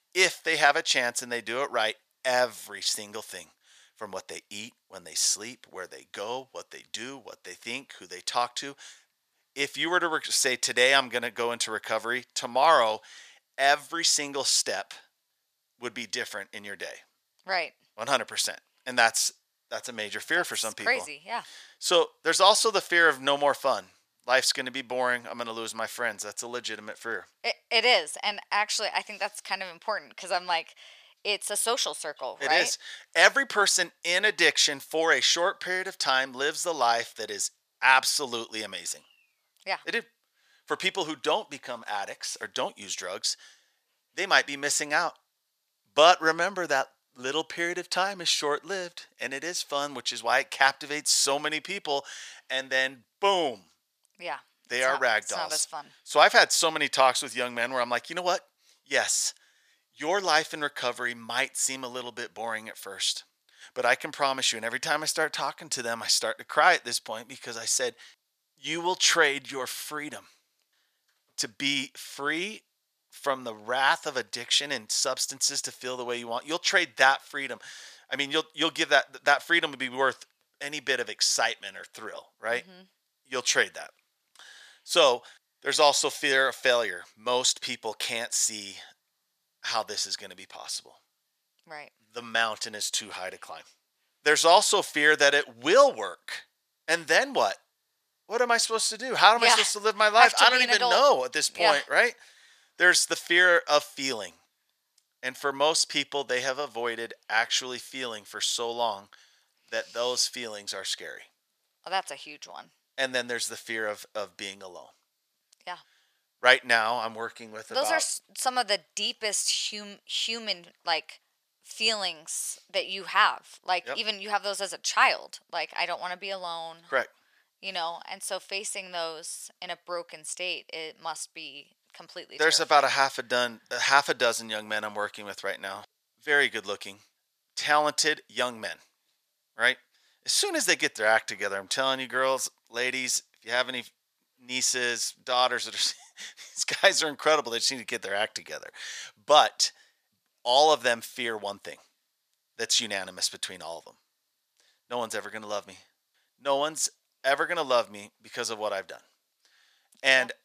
if they have a chance and they do it right, every single thing from what they eat, when they sleep, where they go, what they do, what they think, who they talk to. If you were to re- say, today I'm going to go into recovery, tomorrow, every single step would be different in your day. Right. 100%. And that's. That's a major fear that's for some people. Crazy. Yeah. So, there's also the fear of no more fun. Life's going to be boring. I'm going to lose my friends. That's a legitimate fear. It, it is. And actually, I think that's kind of important because I'm like it's a social circle, it right? It is. Every person in addiction for a short period of time lives a life that is absolutely amazing. Yeah. It is. for people who don't become addicts or don't use drugs, they might be missing out. But remember that little period of time is short-lived and it is fun which is why it captivates so many people and then boom yeah. they it's are rag dolls so i've had so many talks with young men where i'm like you know what yes your life in recovery might seem a little bit boring at first but i can promise you and every time i start talking to them i start to cry at this point because i said you will trade your freedom to be free. From the wrath of addiction and substances to feel the way you want, you'll trade that freedom. I mean, you'll you'll give that that freedom to be worth any bit of excitement or thrill, right? Mm-hmm. You'll trade that. So there's also fear of failure. Most people can't see how this is going to be possible. Right. The mountain is too high to climb. There's also fear that it will work. And then what? What am I supposed to do? How am yeah. I supposed to live my life? I don't even adult. know at this point, yeah. right? There's the fear of feeling, and for most people, they have avoided actually feeling for so long that those feelings are scary. Oh, that's a huge one. And then there's the fear of, of being alone. Yeah. Right now, I'm working with those about- are some of the deepest hum- human like feelings that you have. Like yep. even you have those as a child. Like I don't want to be alone. Correct. You know, and so facing those in a broken state, it must be completely there's terrifying. about a half a, done, a half a dozen young men I'm working with right now very good looking talented young men right as soon as they get their act together I'm telling you girls ladies if you have any nieces daughters that are these guys are incredible they just need to get their act together but all of them fear one thing that's unanimous between all of them no one's ever going to love me no one's ever going to love me because of what I've done and